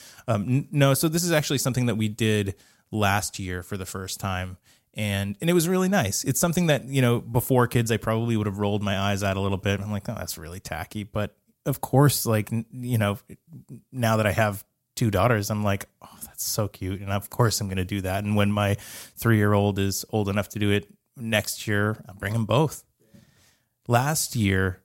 n- no. So this is actually something that we did last year for the first time, and and it was really nice. It's something that you know before kids, I probably would have rolled my eyes at a little bit. I'm like, oh, that's really tacky. But of course, like n- you know, now that I have two daughters, I'm like, oh, that's so cute. And of course, I'm going to do that. And when my three-year-old is old enough to do it. Next year, I'll bring them both. Last year,